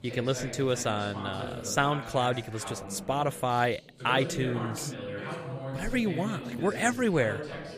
You can listen to us on uh, SoundCloud. You can listen to us on Spotify, iTunes, whatever you want. Like we're everywhere.